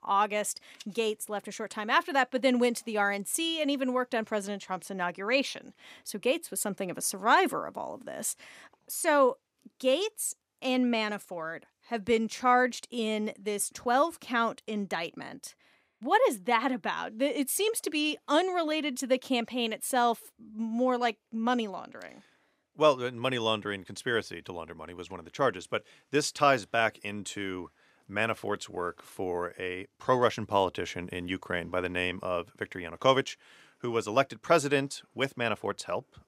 August. Gates left a short time after that, but then went to the RNC and even worked on President Trump's inauguration. So Gates was something of a survivor of all of this. So Gates. And Manafort have been charged in this 12 count indictment. What is that about? It seems to be unrelated to the campaign itself, more like money laundering. Well, the money laundering, conspiracy to launder money was one of the charges. But this ties back into Manafort's work for a pro Russian politician in Ukraine by the name of Viktor Yanukovych, who was elected president with Manafort's help,